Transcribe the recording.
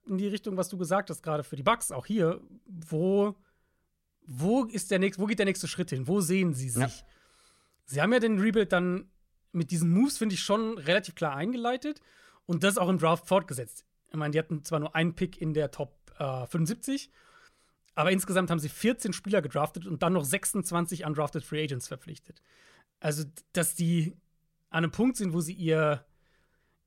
in die Richtung, was du gesagt hast, gerade für die Bucks, auch hier, wo wo, ist der näch- wo geht der nächste Schritt hin? Wo sehen Sie sich? Ja. Sie haben ja den Rebuild dann mit diesen Moves, finde ich schon relativ klar eingeleitet und das auch im Draft fortgesetzt. Ich meine, die hatten zwar nur einen Pick in der Top äh, 75, aber insgesamt haben sie 14 Spieler gedraftet und dann noch 26 undrafted Free Agents verpflichtet. Also, dass die an einem Punkt sind, wo sie ihr